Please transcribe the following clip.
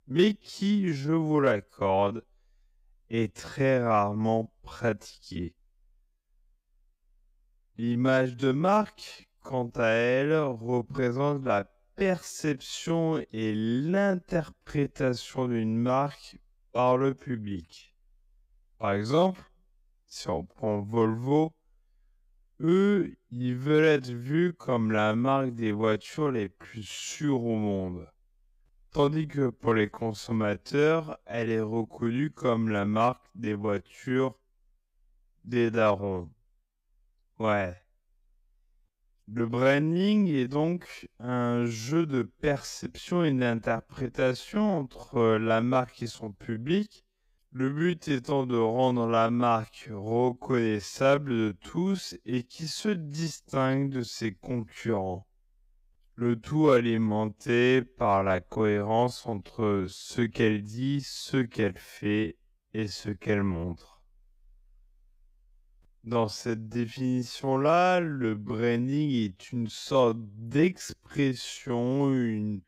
Mais qui, je vous l'accorde, est très rarement pratiquée. L'image de marque, quant à elle, représente la perception et l'interprétation d'une marque par le public. Par exemple, si on prend Volvo, eux, ils veulent être vus comme la marque des voitures les plus sûres au monde. Tandis que pour les consommateurs, elle est reconnue comme la marque des voitures des darons. Ouais. Le branding est donc un jeu de perception et d'interprétation entre la marque et son public, le but étant de rendre la marque reconnaissable de tous et qui se distingue de ses concurrents, le tout alimenté par la cohérence entre ce qu'elle dit, ce qu'elle fait et ce qu'elle montre. Dans cette définition-là, le branding est une sorte d'expression, une,